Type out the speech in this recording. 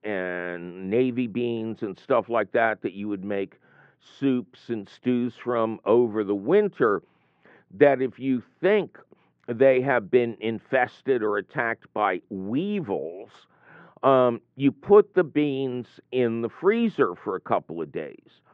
and navy beans and stuff like that, that you would make soups and stews from over the winter, that if you think they have been infested or attacked by weevils, um, you put the beans in the freezer for a couple of days.